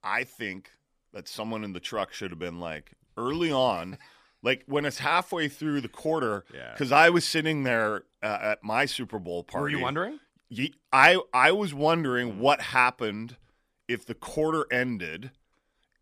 I think that someone in the truck should have been like early on, like when it's halfway through the quarter, because I was sitting there uh, at my Super Bowl party. Were you wondering? I I was wondering what happened if the quarter ended